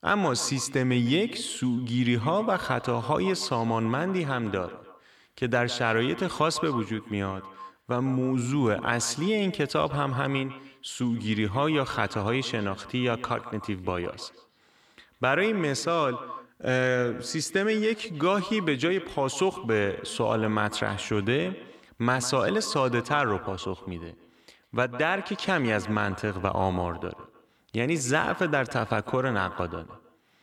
اما سیستم یک سوگیری ها و خطاهای سامانمندی هم داره که در شرایط خاص به وجود میاد و موضوع اصلی این کتاب هم همین سوگیری ها یا خطاهای شناختی یا کاگنیتیو بایاسه برای مثال سیستم یک گاهی به جای پاسخ به سوال مطرح شده مسائل ساده تر رو پاسخ میده و درک کمی از منطق و آمار داره یعنی ضعف در تفکر نقادانه